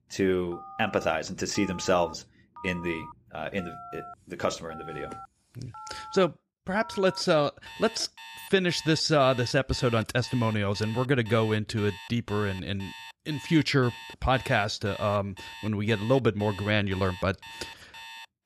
to empathize and to see themselves in the uh, in the the customer in the video so Perhaps let's uh, let's finish this uh, this episode on testimonials, and we're going to go into it deeper in in, in future podcast uh, um, when we get a little bit more granular. But